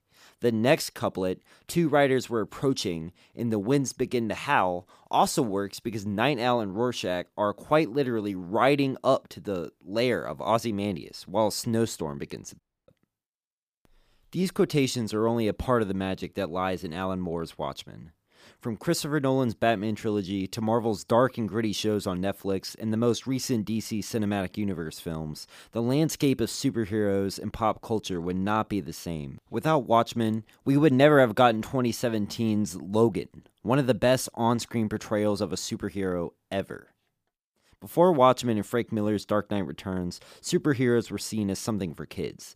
The next couplet, two riders were approaching, and the winds begin to howl. Also works because Night Owl and Rorschach are quite literally riding up to the lair of Ozymandias while a snowstorm begins to up. These quotations are only a part of the magic that lies in Alan Moore's Watchmen. From Christopher Nolan's Batman trilogy to Marvel's dark and gritty shows on Netflix and the most recent DC Cinematic Universe films, the landscape of superheroes and pop culture would not be the same. Without Watchmen, we would never have gotten 2017's Logan, one of the best on screen portrayals of a superhero ever. Before Watchmen and Frank Miller's Dark Knight Returns, superheroes were seen as something for kids,